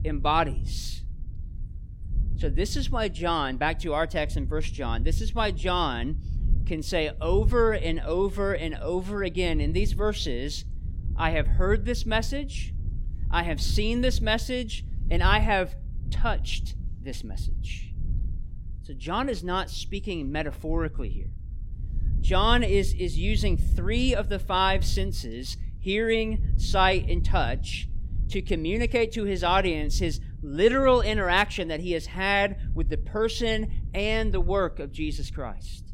embodies. So this is why John, back to our text in verse John, this is why John can say over and over and over again in these verses, "I have heard this message, I have seen this message, and I have touched this message. So John is not speaking metaphorically here. John is, is using three of the five senses, Hearing, sight, and touch to communicate to his audience his literal interaction that he has had with the person and the work of Jesus Christ.